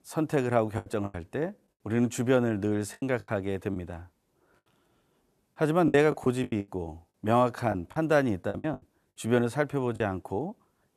선택을 하고 결정을 할때 우리는 주변을 늘 생각하게 됩니다. 하지만 내가 고집이 있고 명확한 판단이 있다면 주변을 살펴보지 않고